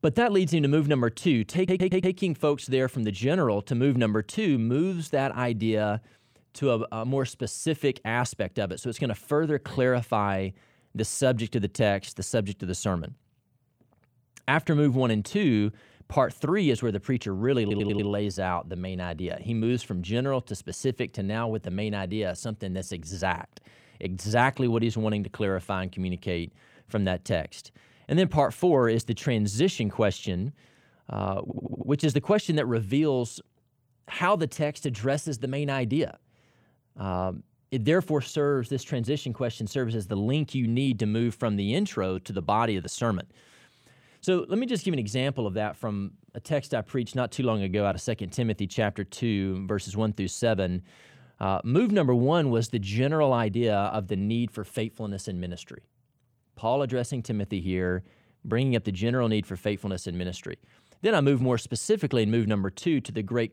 but that leads me to move number two taking folks there from the general to move number two moves that idea to a, a more specific aspect of it so it's going to further clarify the subject of the text, the subject of the sermon. After move one and two, part three is where the preacher really lays out the main idea. He moves from general to specific to now with the main idea, something that's exact, exactly what he's wanting to clarify and communicate from that text. And then part four is the transition question, uh, which is the question that reveals how the text addresses the main idea. Uh, it therefore serves this transition question serves as the link you need to move from the intro to the body of the sermon so let me just give an example of that from a text i preached not too long ago out of 2 timothy chapter 2 verses 1 through 7 uh, move number one was the general idea of the need for faithfulness in ministry paul addressing timothy here bringing up the general need for faithfulness in ministry then i move more specifically in move number two to the great